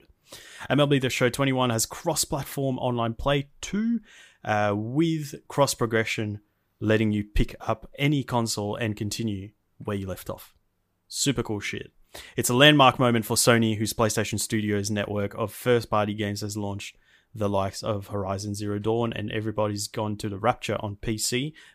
MLB The Show 21 has cross platform online play too, uh, with cross progression letting you pick up any console and continue where you left off super cool shit it's a landmark moment for sony whose playstation studios network of first-party games has launched the likes of horizon zero dawn and everybody's gone to the rapture on pc